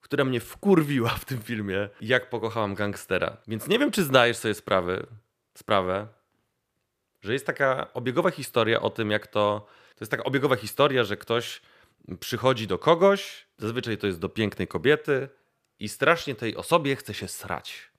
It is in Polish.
która mnie wkurwiła w tym filmie, jak pokochałam gangstera. Więc nie wiem, czy znajesz sobie sprawy, sprawę, że jest taka obiegowa historia o tym, jak to... To jest taka obiegowa historia, że ktoś przychodzi do kogoś, zazwyczaj to jest do pięknej kobiety i strasznie tej osobie chce się srać.